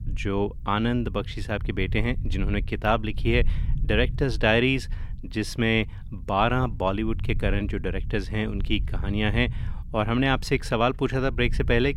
जो आनंद बख्शी साहब के बेटे हैं जिन्होंने किताब लिखी है डायरेक्टर्स डायरीज़ जिसमें बारह बॉलीवुड के करंट जो डायरेक्टर्स हैं उनकी कहानियाँ हैं और हमने आपसे एक सवाल पूछा था ब्रेक से पहले